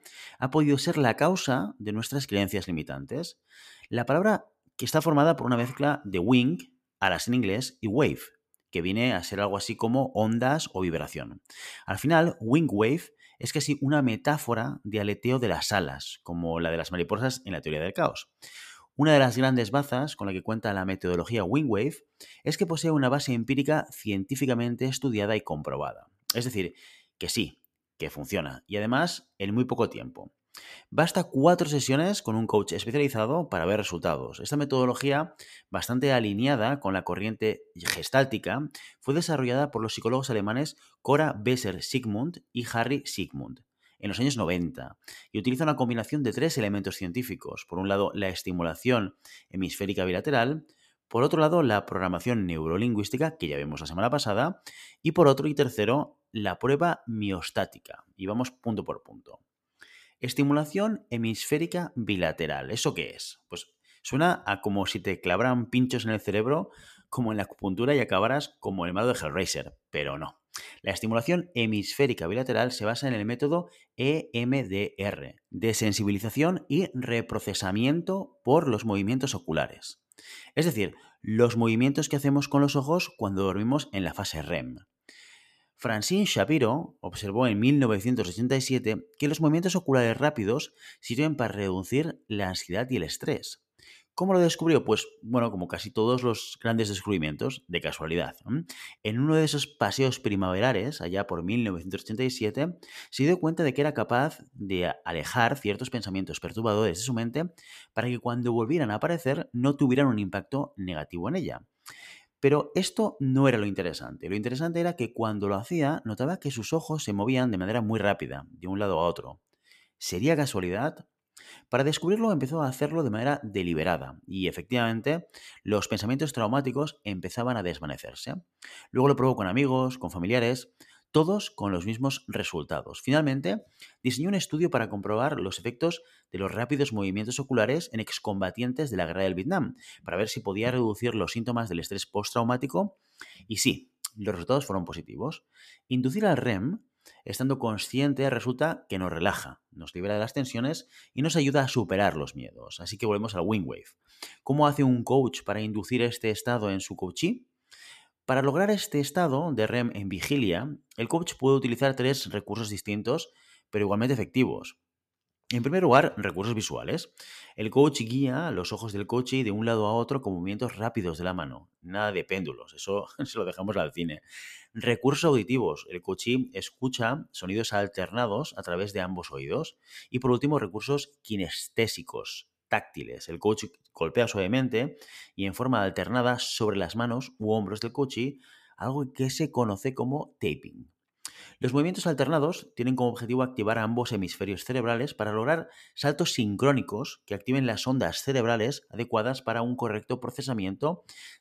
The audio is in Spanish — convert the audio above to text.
ha podido ser la causa de nuestras creencias limitantes. La palabra que está formada por una mezcla de wing, alas en inglés, y wave, que viene a ser algo así como ondas o vibración. Al final, wing-wave es que sí, una metáfora de aleteo de las alas, como la de las mariposas en la teoría del caos. Una de las grandes bazas con la que cuenta la metodología Wingwave es que posee una base empírica científicamente estudiada y comprobada. Es decir, que sí, que funciona, y además en muy poco tiempo. Basta cuatro sesiones con un coach especializado para ver resultados. Esta metodología, bastante alineada con la corriente gestáltica, fue desarrollada por los psicólogos alemanes Cora Besser-Sigmund y Harry Sigmund en los años 90 y utiliza una combinación de tres elementos científicos: por un lado, la estimulación hemisférica bilateral, por otro lado, la programación neurolingüística, que ya vimos la semana pasada, y por otro y tercero, la prueba miostática. Y vamos punto por punto. Estimulación hemisférica bilateral. ¿Eso qué es? Pues suena a como si te clavaran pinchos en el cerebro como en la acupuntura y acabarás como el malo de Hellraiser, pero no. La estimulación hemisférica bilateral se basa en el método EMDR, de sensibilización y reprocesamiento por los movimientos oculares. Es decir, los movimientos que hacemos con los ojos cuando dormimos en la fase REM. Francine Shapiro observó en 1987 que los movimientos oculares rápidos sirven para reducir la ansiedad y el estrés. ¿Cómo lo descubrió? Pues, bueno, como casi todos los grandes descubrimientos, de casualidad. En uno de esos paseos primaverales, allá por 1987, se dio cuenta de que era capaz de alejar ciertos pensamientos perturbadores de su mente para que cuando volvieran a aparecer no tuvieran un impacto negativo en ella. Pero esto no era lo interesante. Lo interesante era que cuando lo hacía, notaba que sus ojos se movían de manera muy rápida, de un lado a otro. ¿Sería casualidad? Para descubrirlo, empezó a hacerlo de manera deliberada. Y efectivamente, los pensamientos traumáticos empezaban a desvanecerse. Luego lo probó con amigos, con familiares todos con los mismos resultados. Finalmente, diseñó un estudio para comprobar los efectos de los rápidos movimientos oculares en excombatientes de la Guerra del Vietnam para ver si podía reducir los síntomas del estrés postraumático. Y sí, los resultados fueron positivos. Inducir al REM, estando consciente, resulta que nos relaja, nos libera de las tensiones y nos ayuda a superar los miedos. Así que volvemos al Wing Wave. ¿Cómo hace un coach para inducir este estado en su coachee? para lograr este estado de rem en vigilia el coach puede utilizar tres recursos distintos pero igualmente efectivos en primer lugar recursos visuales el coach guía los ojos del coche de un lado a otro con movimientos rápidos de la mano nada de péndulos eso se lo dejamos al cine recursos auditivos el coach escucha sonidos alternados a través de ambos oídos y por último recursos kinestésicos táctiles. El coach golpea suavemente y en forma alternada sobre las manos u hombros del coachi, algo que se conoce como taping. Los movimientos alternados tienen como objetivo activar ambos hemisferios cerebrales para lograr saltos sincrónicos que activen las ondas cerebrales adecuadas para un correcto procesamiento